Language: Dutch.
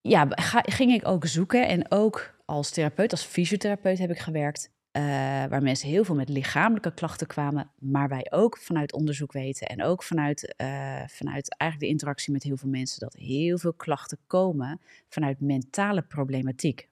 ja, ging ik ook zoeken en ook als therapeut, als fysiotherapeut heb ik gewerkt uh, waar mensen heel veel met lichamelijke klachten kwamen, maar wij ook vanuit onderzoek weten en ook vanuit uh, vanuit eigenlijk de interactie met heel veel mensen dat heel veel klachten komen vanuit mentale problematiek,